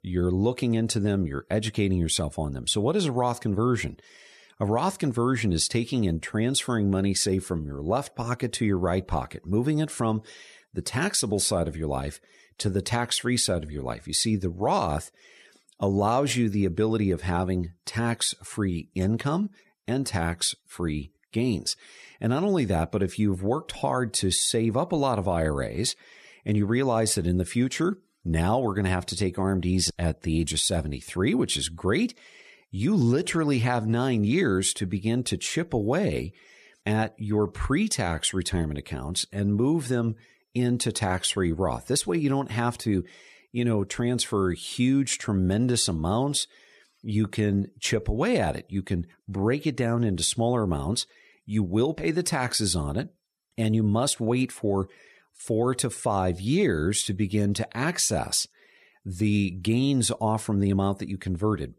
you're looking into them you're educating yourself on them so what is a Roth conversion a Roth conversion is taking and transferring money, say, from your left pocket to your right pocket, moving it from the taxable side of your life to the tax free side of your life. You see, the Roth allows you the ability of having tax free income and tax free gains. And not only that, but if you've worked hard to save up a lot of IRAs and you realize that in the future, now we're going to have to take RMDs at the age of 73, which is great. You literally have nine years to begin to chip away at your pre-tax retirement accounts and move them into tax-free Roth. This way you don't have to, you know, transfer huge, tremendous amounts. You can chip away at it. You can break it down into smaller amounts. You will pay the taxes on it and you must wait for four to five years to begin to access the gains off from the amount that you converted.